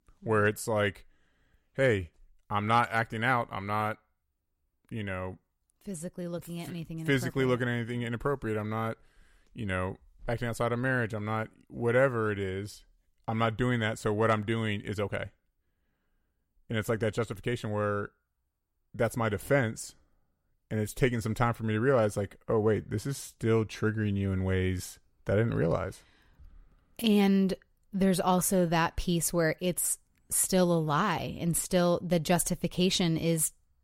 where it's like, Hey, I'm not acting out, I'm not you know physically looking at anything f- physically inappropriate. looking at anything inappropriate, I'm not you know acting outside of marriage, I'm not whatever it is, I'm not doing that, so what I'm doing is okay, and it's like that justification where that's my defense, and it's taken some time for me to realize like, oh wait, this is still triggering you in ways. I didn't realize. And there's also that piece where it's still a lie and still the justification is